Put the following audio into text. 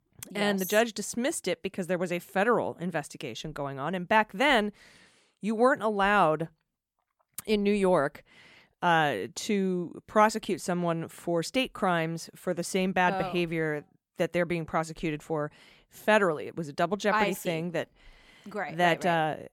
and the judge dismissed it because there was a federal investigation going on, and back then. You weren't allowed in New York uh, to prosecute someone for state crimes for the same bad oh. behavior that they're being prosecuted for federally. It was a double jeopardy I thing see. that right, that right, right. Uh,